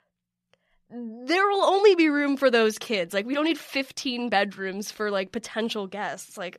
there will only be room for those kids. Like we don't need fifteen bedrooms for like potential guests.